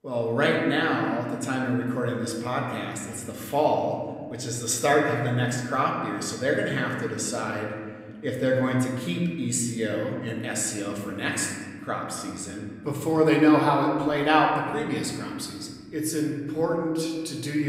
Well, right now, at the time of recording this podcast, it's the fall, which is the start of the next crop year. So they're gonna have to decide if they're going to keep ECO and SCO for next. Crop season before they know how it played out the previous crop season. It's important to do